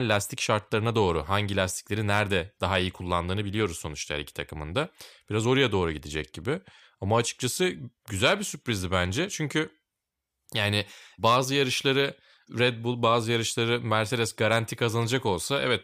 lastik şartlarına doğru, hangi lastikleri nerede daha iyi kullandığını biliyoruz Sonuçta her iki takımında biraz oraya doğru gidecek gibi. ama açıkçası güzel bir sürprizi bence çünkü yani bazı yarışları, Red Bull bazı yarışları Mercedes garanti kazanacak olsa evet